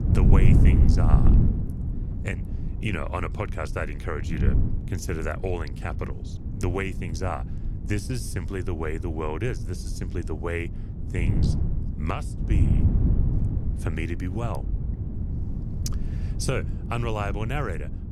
the way things are. and, you know, on a podcast, i'd encourage you to consider that all in capitals. the way things are. this is simply the way the world is. this is simply the way things are. Must be for me to be well. So, unreliable narrator,